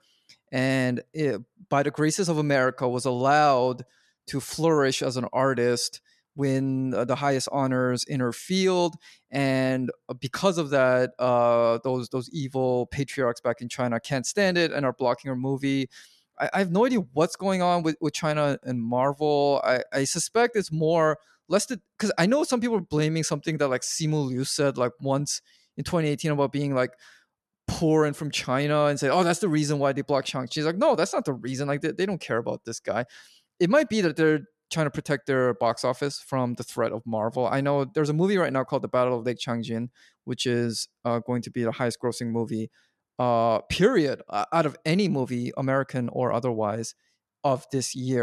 and it, by the graces of America, was allowed to flourish as an artist win the highest honors in her field, and because of that uh, those those evil patriarchs back in China can't stand it and are blocking her movie I, I have no idea what's going on with, with China and Marvel I, I suspect it's more less because I know some people are blaming something that like Simu Liu said like once in 2018 about being like poor and from China and say oh that's the reason why they block chang she's like no that's not the reason like they, they don't care about this guy it might be that they're Trying to protect their box office from the threat of Marvel. I know there's a movie right now called The Battle of Lake Changjin, which is uh, going to be the highest-grossing movie uh, period uh, out of any movie, American or otherwise, of this